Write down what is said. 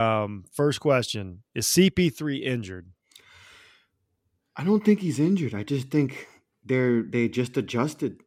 first question is CP3 injured I don't think he's injured I just think they they just adjusted